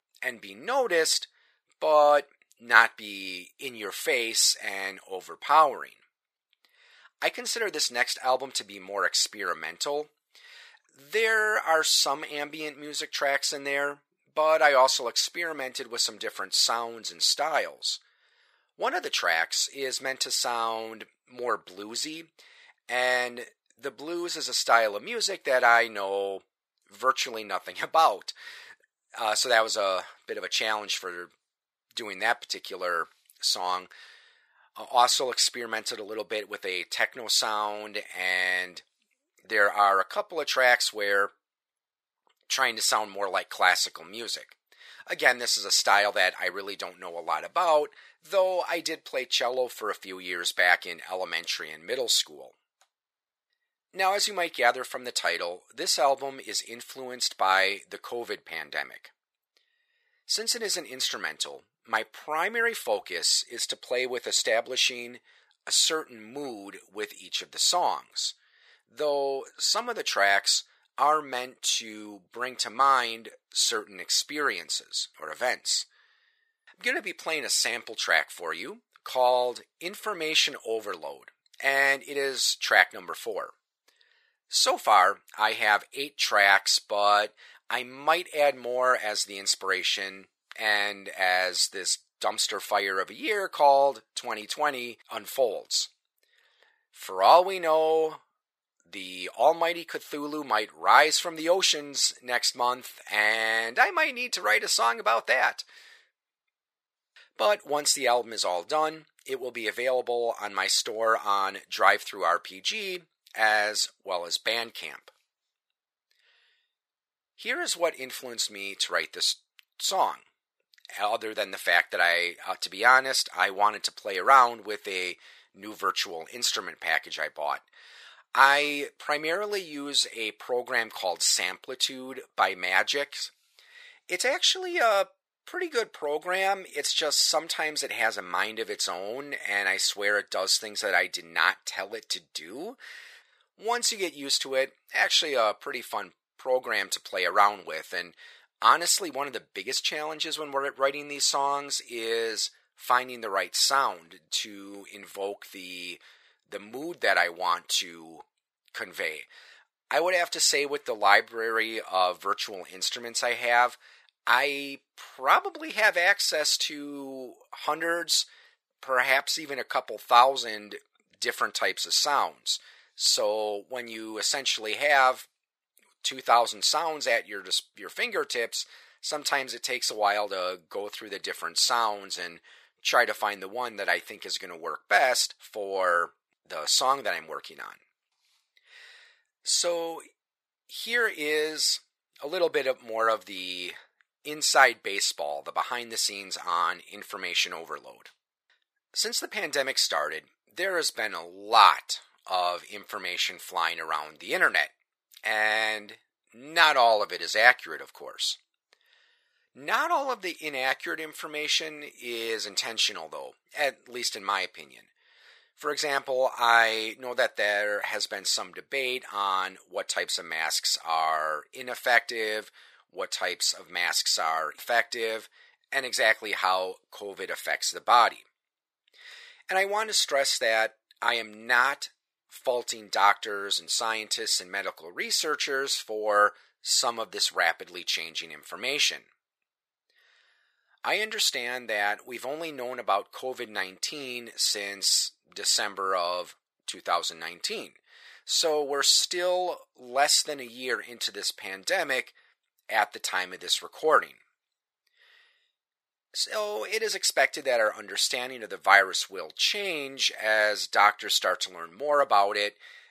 and be noticed, but not be in your face and overpowering. I consider this next album to be more experimental. There are some ambient music tracks in there. But I also experimented with some different sounds and styles. One of the tracks is meant to sound more bluesy, and the blues is a style of music that I know virtually nothing about. Uh, so that was a bit of a challenge for doing that particular song. I also experimented a little bit with a techno sound, and there are a couple of tracks where trying to sound more like classical music again this is a style that i really don't know a lot about though i did play cello for a few years back in elementary and middle school now as you might gather from the title this album is influenced by the covid pandemic since it isn't instrumental my primary focus is to play with establishing a certain mood with each of the songs though some of the tracks are meant to bring to mind certain experiences or events i'm going to be playing a sample track for you called information overload and it is track number 4 so far i have 8 tracks but i might add more as the inspiration and as this dumpster fire of a year called 2020 unfolds for all we know the Almighty Cthulhu might rise from the oceans next month, and I might need to write a song about that. But once the album is all done, it will be available on my store on Drive-Through RPG as well as Bandcamp. Here is what influenced me to write this song, other than the fact that I, uh, to be honest, I wanted to play around with a new virtual instrument package I bought. I primarily use a program called Samplitude by Magic. It's actually a pretty good program. It's just sometimes it has a mind of its own, and I swear it does things that I did not tell it to do. Once you get used to it, actually a pretty fun program to play around with. And honestly, one of the biggest challenges when we're writing these songs is finding the right sound to invoke the the mood that i want to convey i would have to say with the library of virtual instruments i have i probably have access to hundreds perhaps even a couple thousand different types of sounds so when you essentially have 2000 sounds at your your fingertips sometimes it takes a while to go through the different sounds and try to find the one that i think is going to work best for the song that i'm working on so here is a little bit of more of the inside baseball the behind the scenes on information overload since the pandemic started there has been a lot of information flying around the internet and not all of it is accurate of course not all of the inaccurate information is intentional though at least in my opinion for example, I know that there has been some debate on what types of masks are ineffective, what types of masks are effective, and exactly how COVID affects the body. And I want to stress that I am not faulting doctors and scientists and medical researchers for some of this rapidly changing information. I understand that we've only known about COVID 19 since December of 2019. So we're still less than a year into this pandemic at the time of this recording. So it is expected that our understanding of the virus will change as doctors start to learn more about it